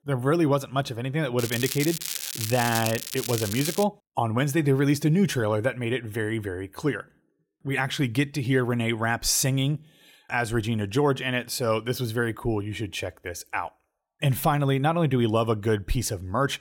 there really wasn't much of anything that would have indicated that it was a musical. On Wednesday, they released a new trailer that made it very, very clear. We actually get to hear Renee Rapp singing as Regina George in it, so this was very cool. You should check this out. And finally, not only do we love a good piece of merch,